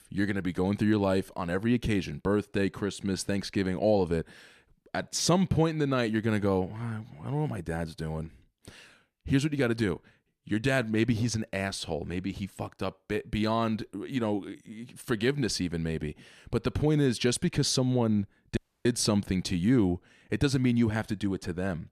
you're going to be going through your life on every occasion birthday christmas thanksgiving all of it at some point in the night you're going to go i don't know what my dad's doing here's what you got to do your dad maybe he's an asshole, maybe he fucked up beyond, you know, forgiveness even maybe. But the point is just because someone did something to you, it doesn't mean you have to do it to them.